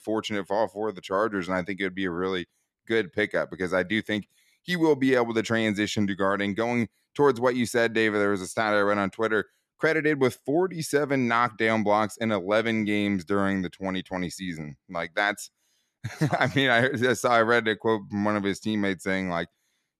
fortunate fall for the Chargers. And I think it would be a really good pickup because I do think he will be able to transition to guarding. Going towards what you said, David, there was a stat I read on Twitter, credited with 47 knockdown blocks in 11 games during the 2020 season. Like, that's, I mean, I saw, I read a quote from one of his teammates saying, like,